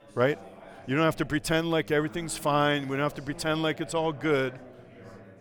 Right? You don't have to pretend like everything's fine. We don't have to pretend like it's all good